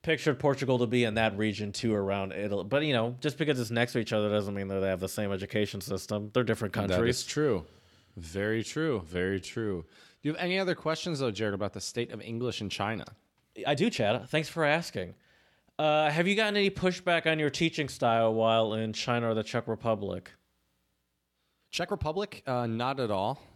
pictured portugal to be in that region too around italy but you know just because it's next to each other doesn't mean that they have the same education system they're different countries it's true very true. Very true. Do you have any other questions, though, Jared, about the state of English in China? I do, Chad. Thanks for asking. Uh, have you gotten any pushback on your teaching style while in China or the Czech Republic? Czech Republic, uh, not at all.